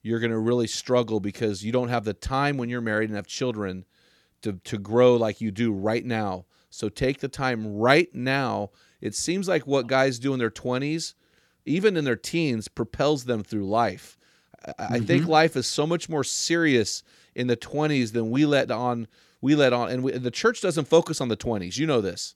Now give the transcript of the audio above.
you're going to really struggle because you don't have the time when you're married and have children to, to grow like you do right now. So take the time right now. It seems like what guys do in their twenties, even in their teens, propels them through life. I mm-hmm. think life is so much more serious in the twenties than we let on. We let on, and, we, and the church doesn't focus on the twenties. You know this,